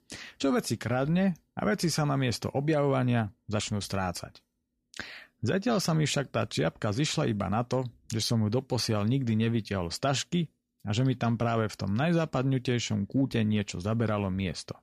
čo veci kradne a veci sa na miesto objavovania začnú strácať. Zatiaľ sa mi však tá čiapka zišla iba na to, že som ju doposiaľ nikdy nevytiahol z tašky a že mi tam práve v tom najzápadnutejšom kúte niečo zaberalo miesto.